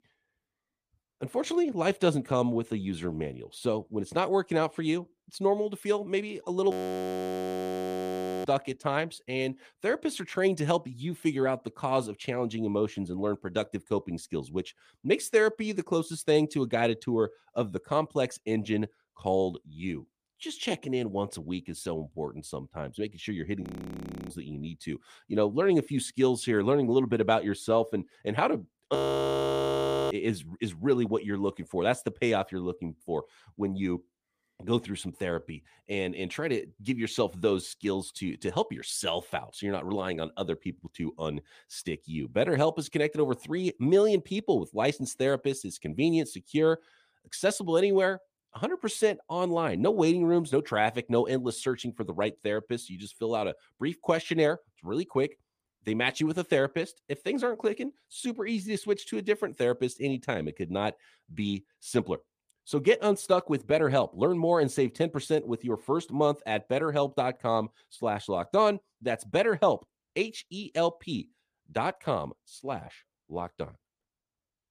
unfortunately life doesn't come with a user manual so when it's not working out for you it's normal to feel maybe a little stuck at times and therapists are trained to help you figure out the cause of challenging emotions and learn productive coping skills which makes therapy the closest thing to a guided tour of the complex engine called you just checking in once a week is so important sometimes making sure you're hitting goals that you need to you know learning a few skills here learning a little bit about yourself and and how to Unstick is is really what you're looking for. That's the payoff you're looking for when you go through some therapy and and try to give yourself those skills to to help yourself out. So you're not relying on other people to unstick you. BetterHelp is connected over three million people with licensed therapists. It's convenient, secure, accessible anywhere, 100 online. No waiting rooms, no traffic, no endless searching for the right therapist. You just fill out a brief questionnaire. It's really quick. They match you with a therapist. If things aren't clicking, super easy to switch to a different therapist anytime. It could not be simpler. So get unstuck with BetterHelp. Learn more and save 10% with your first month at betterhelp.com slash locked on. That's betterhelp, H-E-L-P dot com slash locked on.